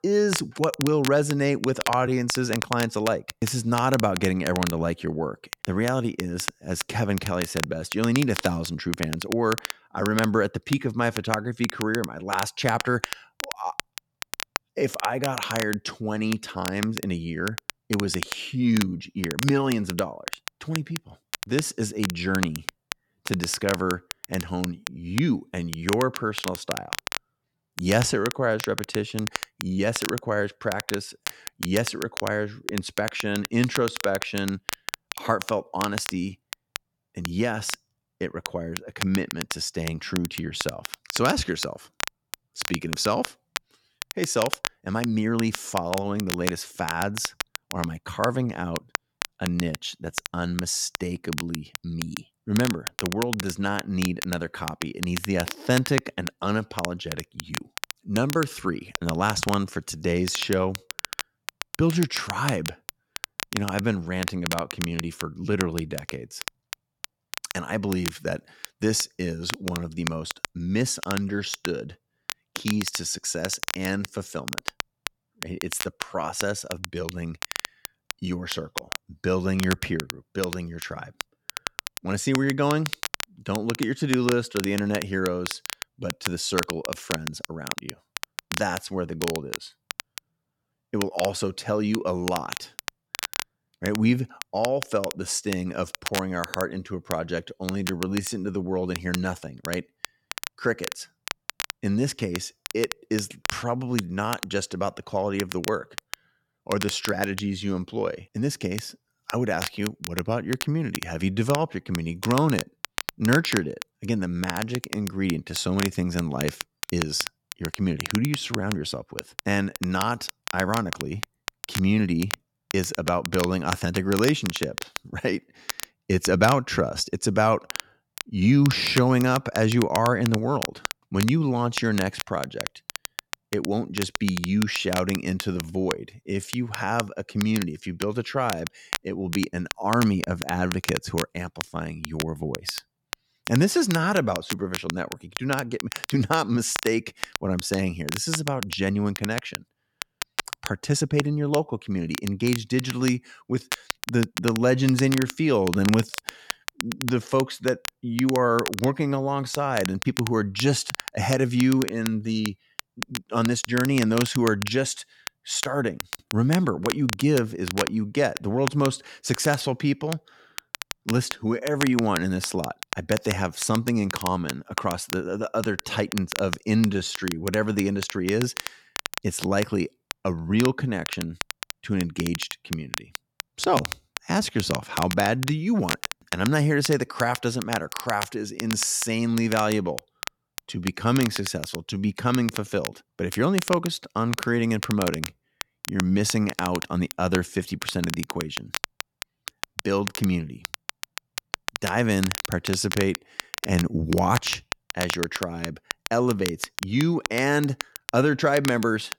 is what will resonate with audiences and clients alike. This is not about getting everyone to like your work. The reality is, as Kevin Kelly said best, you only need a thousand true fans. Or I remember at the peak of my photography career, my last chapter, if I got hired 20 times in a year, it was a huge year, millions of dollars, 20 people. This is a journey to discover and hone you and your personal style. Yes, it requires repetition. Yes, it requires practice. Yes, it requires inspection, introspection. Heartfelt honesty. And yes, it requires a commitment to staying true to yourself. So ask yourself, speaking of self, hey self, am I merely following the latest fads or am I carving out a niche that's unmistakably me? Remember, the world does not need another copy, it needs the authentic and unapologetic you. Number three, and the last one for today's show build your tribe. You know, I've been ranting about community for literally decades. And I believe that this is one of the most misunderstood keys to success and fulfillment. It's the process of building your circle, building your peer group, building your tribe. Want to see where you're going? Don't look at your to do list or the internet heroes, but to the circle of friends around you. That's where the gold is. It will also tell you a lot. Right? We've all felt the sting of pouring our heart into a project only to release it into the world and hear nothing, right? Crickets. In this case, it is probably not just about the quality of the work or the strategies you employ. In this case, I would ask you, what about your community? Have you developed your community, grown it, nurtured it? Again, the magic ingredient to so many things in life is your community. Who do you surround yourself with? And not ironically, community is about building authentic relationship right it's about trust it's about you showing up as you are in the world when you launch your next project it won't just be you shouting into the void if you have a community if you build a tribe it will be an army of advocates who are amplifying your voice and this is not about superficial networking do not get do not mistake what i'm saying here this is about genuine connection participate in your local community engage digitally with the, the legends in your field and with the folks that you are working alongside and people who are just ahead of you in the on this journey and those who are just starting remember what you give is what you get the world's most successful people list whoever you want in this slot i bet they have something in common across the, the other titans of industry whatever the industry is it's likely a real connection to an engaged community. So ask yourself, how bad do you want it? And I'm not here to say that craft doesn't matter. Craft is insanely valuable to becoming successful, to becoming fulfilled. But if you're only focused on creating and promoting, you're missing out on the other 50% of the equation. Build community, dive in, participate, and watch as your tribe elevates you and other tribe members